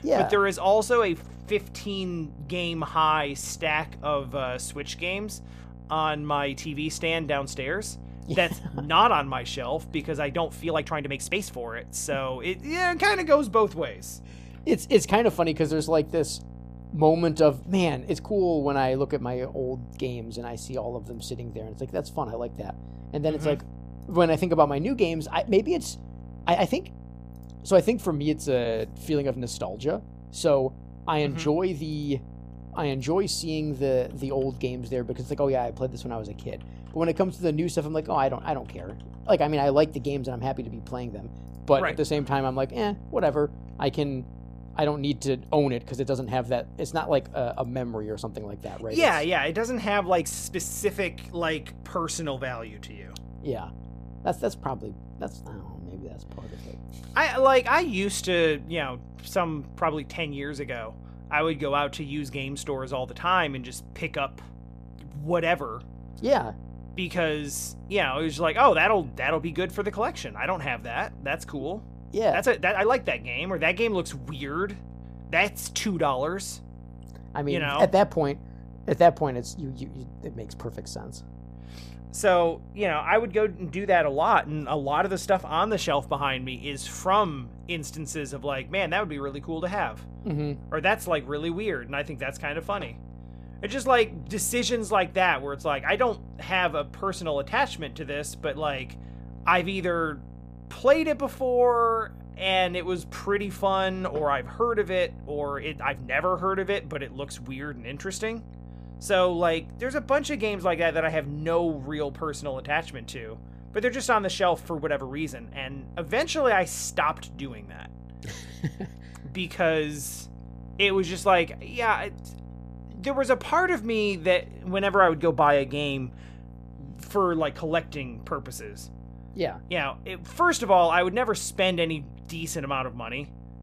Yeah, but there is also a 15 game high stack of uh, Switch games on my TV stand downstairs. that's not on my shelf because i don't feel like trying to make space for it so it, yeah, it kind of goes both ways it's, it's kind of funny because there's like this moment of man it's cool when i look at my old games and i see all of them sitting there and it's like that's fun i like that and then it's mm-hmm. like when i think about my new games I, maybe it's I, I think so i think for me it's a feeling of nostalgia so i enjoy mm-hmm. the i enjoy seeing the the old games there because it's like oh yeah i played this when i was a kid when it comes to the new stuff, I'm like, oh, I don't, I don't care. Like, I mean, I like the games and I'm happy to be playing them, but right. at the same time, I'm like, eh, whatever I can, I don't need to own it. Cause it doesn't have that. It's not like a, a memory or something like that. Right. Yeah. It's, yeah. It doesn't have like specific, like personal value to you. Yeah. That's, that's probably, that's, I don't know. Maybe that's part of it. I like, I used to, you know, some probably 10 years ago, I would go out to use game stores all the time and just pick up whatever. Yeah. Because you know, it was like, oh, that'll that'll be good for the collection. I don't have that. That's cool. Yeah. That's a that I like that game. Or that game looks weird. That's two dollars. I mean you know? at that point, at that point it's you, you you it makes perfect sense. So, you know, I would go and do that a lot, and a lot of the stuff on the shelf behind me is from instances of like, man, that would be really cool to have. Mm-hmm. Or that's like really weird, and I think that's kind of funny. It's just like decisions like that where it's like I don't have a personal attachment to this, but like I've either played it before and it was pretty fun, or I've heard of it, or it I've never heard of it, but it looks weird and interesting. So like, there's a bunch of games like that that I have no real personal attachment to, but they're just on the shelf for whatever reason. And eventually, I stopped doing that because it was just like, yeah. It's, there was a part of me that whenever I would go buy a game for like collecting purposes, yeah, yeah, you know, it first of all, I would never spend any decent amount of money,